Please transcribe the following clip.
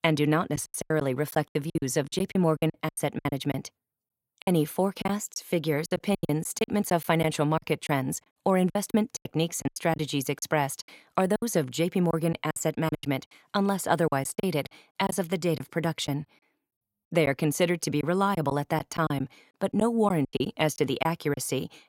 and do not necessarily reflect the views of J.P. Morgan Asset Management. Any forecasts, figures, opinions, statements of financial market trends, or investment techniques and strategies expressed are those of JP Morgan Asset Management, unless otherwise stated, as of the date of production. They are considered to be reliable at that time, but no warranty as to the accuracy